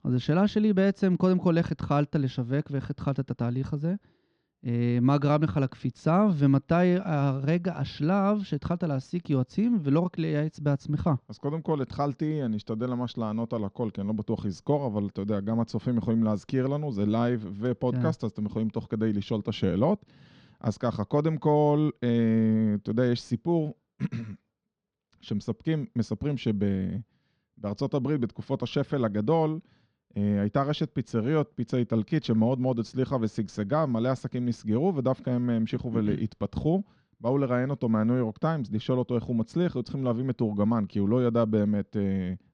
אז השאלה שלי בעצם, קודם כל, איך התחלת לשווק ואיך התחלת את התהליך הזה? מה גרם לך לקפיצה, ומתי הרגע, השלב שהתחלת להעסיק יועצים, ולא רק לייעץ בעצמך. אז קודם כל, התחלתי, אני אשתדל ממש לענות על הכל, כי אני לא בטוח לזכור, אבל אתה יודע, גם הצופים יכולים להזכיר לנו, זה לייב ופודקאסט, כן. אז אתם יכולים תוך כדי לשאול את השאלות. אז ככה, קודם כל, אתה יודע, יש סיפור שמספרים מספרים שבארצות הברית, בתקופות השפל הגדול, הייתה רשת פיצריות, פיצה איטלקית, שמאוד מאוד הצליחה ושגשגה, מלא עסקים נסגרו, ודווקא הם המשיכו והתפתחו. באו לראיין אותו מהניו יורק טיימס, לשאול אותו איך הוא מצליח, היו צריכים להביא מתורגמן, כי הוא לא ידע באמת אה,